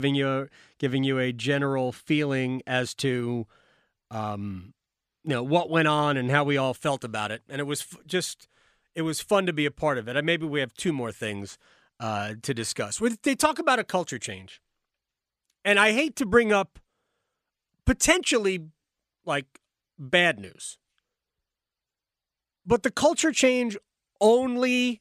you giving you a general feeling as to um, you know what went on and how we all felt about it. And it was f- just it was fun to be a part of it and maybe we have two more things uh, to discuss they talk about a culture change and i hate to bring up potentially like bad news but the culture change only